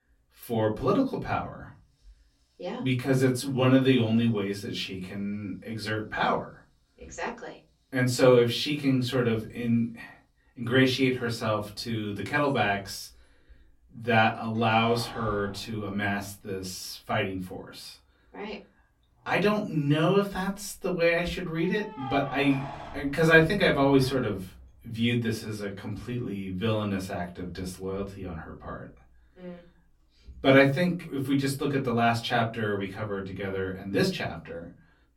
for political power. Yeah. because it's one of the only ways that she can exert power. Exactly. And so if she can sort of in, ingratiate herself to the kettlebacks that allows her to amass this fighting force. Right. I don't know if that's the way I should read it, but I, I cuz I think I've always sort of viewed this as a completely villainous act of disloyalty on her part. Mm. But I think if we just look at the last chapter we covered together and this chapter,